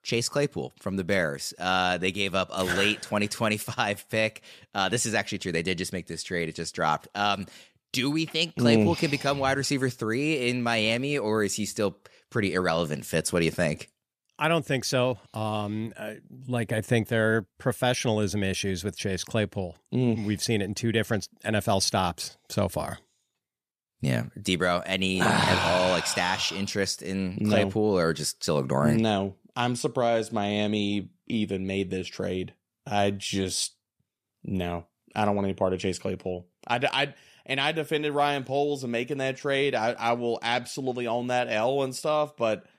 Chase Claypool from the Bears. Uh, they gave up a late 2025 pick. Uh, this is actually true. They did just make this trade, it just dropped. Um, do we think Claypool mm. can become wide receiver three in Miami, or is he still pretty irrelevant? Fitz, what do you think? I don't think so. Um, I, like, I think there are professionalism issues with Chase Claypool. Mm. We've seen it in two different NFL stops so far. Yeah. Debro, any at all like stash interest in Claypool no. or just still ignoring? No. I'm surprised Miami even made this trade. I just no, I don't want any part of Chase Claypool. I, I and I defended Ryan Poles and making that trade. I I will absolutely own that L and stuff. But